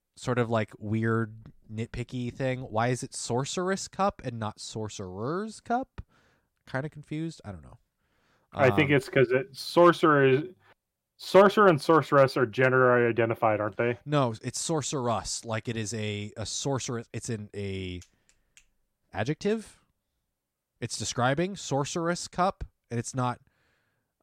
sort of like weird nitpicky thing why is it sorceress cup and not sorcerer's cup kind of confused i don't know um, i think it's because it, sorcerers sorcerer and sorceress are generally identified aren't they no it's sorceress like it is a, a sorceress it's in a adjective it's describing sorceress cup and it's not